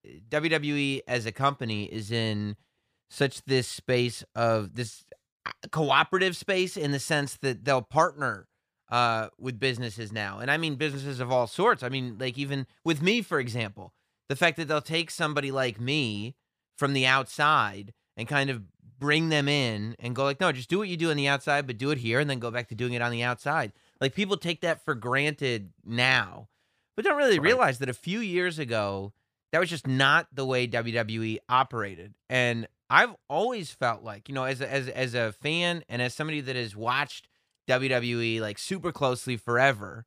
WWE as a company is in such this space of this cooperative space in the sense that they'll partner uh, with businesses now and I mean businesses of all sorts I mean like even with me for example the fact that they'll take somebody like me. From the outside and kind of bring them in and go like no just do what you do on the outside but do it here and then go back to doing it on the outside like people take that for granted now but don't really right. realize that a few years ago that was just not the way WWE operated and I've always felt like you know as a, as as a fan and as somebody that has watched WWE like super closely forever